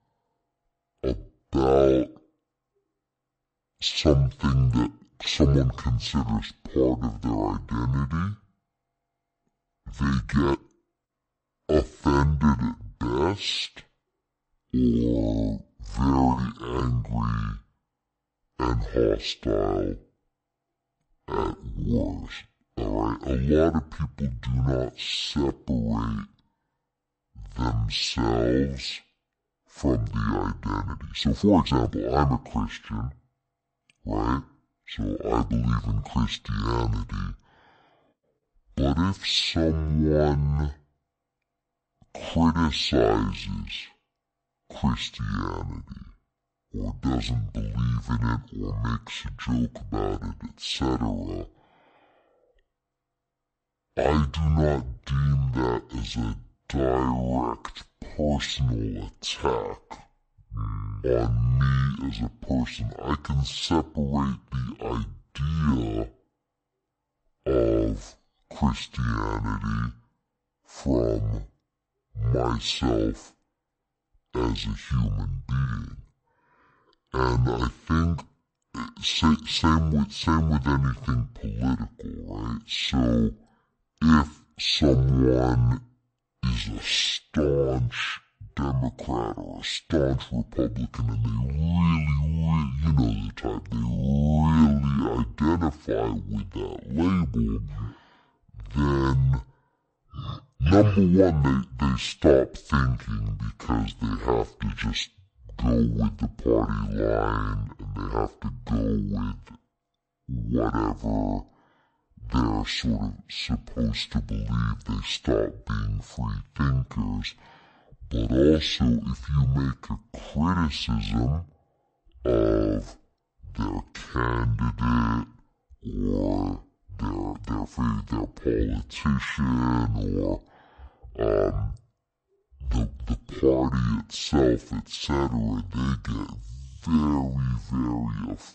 about something that someone considers part of their identity, they get offended at best or very angry and hostile at worst. All right. A lot of people do not separate themselves from the identity. So, for example, I'm a Christian, right? So I believe in Christianity. But if someone criticizes Christianity, or doesn't believe in it, or makes a joke about it, etc. I do not deem that as a direct personal attack mm-hmm. on me as a person. I can separate the idea of Christianity from myself as a human being, and I think say, same with same with anything political, right? So if someone is a staunch Democrat or a staunch Republican, and they really, really, you know, the type, they really identify with that label, mm-hmm. then. Number one, they, they stop thinking because they have to just go with the party line, and they have to go with whatever they're sort of supposed to believe. They stop being free thinkers. But also, if you make a criticism of their candidate or their their their politician or um, the the party itself, etc., they get very very